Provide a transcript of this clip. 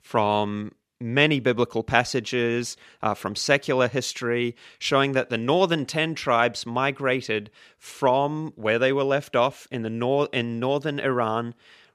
from many biblical passages, uh, from secular history, showing that the northern ten tribes migrated from where they were left off in, the nor- in northern Iran